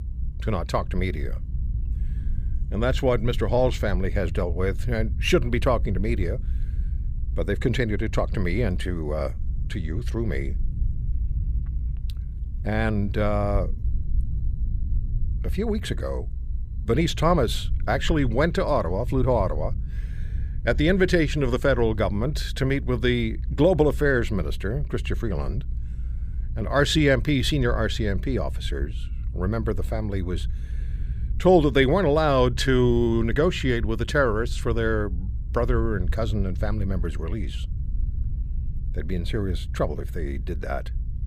to not talk to media. And that's what Mr. Hall's family has dealt with and shouldn't be talking to media, but they've continued to talk to me and to uh, to you, through me. And uh, a few weeks ago, Bernice Thomas actually went to Ottawa, flew to Ottawa, at the invitation of the federal government to meet with the Global Affairs Minister, Christian Freeland, and RCMP senior RCMP officers. Remember the family was, Told that they weren't allowed to negotiate with the terrorists for their brother and cousin and family members' release. They'd be in serious trouble if they did that.